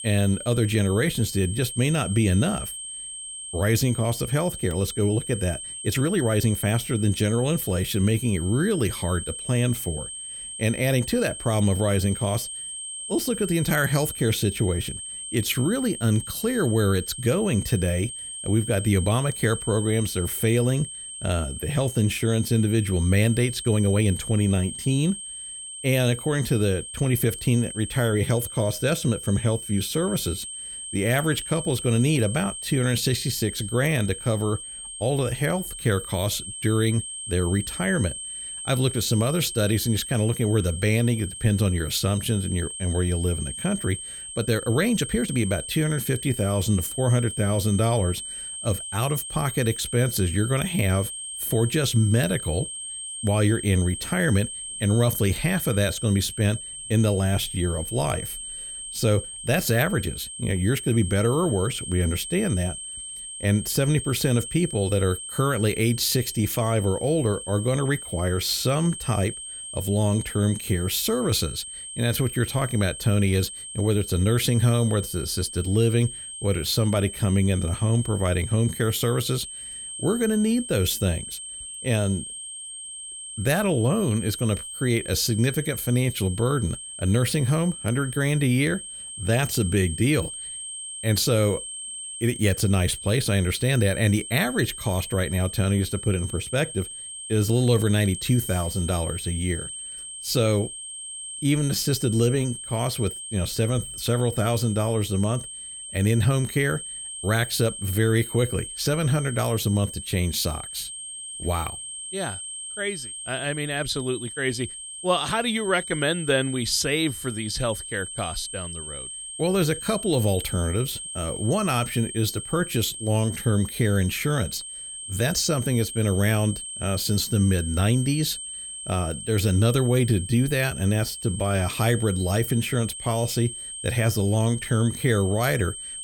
and other generations did just may not be enough rising cost of health care let's go look at that it's really rising faster than general inflation making it really hard to plan for and adding to that problem of rising costs let's look at the entire healthcare situation it's really unclear where it's going today we've got the obamacare programs that are failing uh, the health insurance individual mandates going away in 2019 and according to the 2015 retiree health cost estimate from healthview services the average couple is going to need about 266 grand to cover all of the healthcare costs during their retirement I've looked at some other studies and just kind of looking at where the banding. It depends on your assumptions and your and where you live in the country. But the range appears to be about two hundred fifty thousand dollars to four hundred thousand dollars of out of pocket expenses you're going to have for just medical while you're in retirement. And roughly half of that's going to be spent in the last year of life. So that's averages. You know yours could be better or worse. We understand that. And 70% of people that are currently age 65 or older are going to require some type of long term care services. And that's what you're talking about, Tony, is and whether it's a nursing home, whether it's assisted living, whether it's somebody coming into the home providing home care services, we're going to need those things. And that alone is going to create a significant financial burden. A nursing home, 100 grand a year, that's a big deal. And so, it, yeah. It's a nice place. I understand that. And the average cost right now, Tony used to put it in perspective is a little over $92,000 a year. So even assisted living costs with, you know, seven, several thousand dollars a month and in-home care racks up very quickly, $700 a month to change socks. Wow. Yeah. Crazy. I, I mean, absolutely crazy. Well, how do you recommend then we save for these healthcare costs down the road? Well, there's a couple of alternatives. Uh, one option is to purchase long term care insurance. That's something that's been around uh, since the mid 90s. Uh, there's another way to do that, and that's to buy a hybrid life insurance policy that has a long term care rider